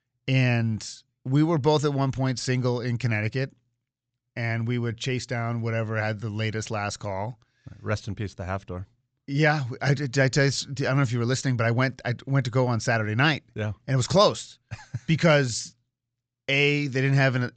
And we were both at one point single in Connecticut and we would chase down whatever had the latest last call. Rest in peace, the half door. Yeah, I I, tell you, I don't know if you were listening, but I went I went to go on Saturday night, yeah, and it was closed because a they didn't have any,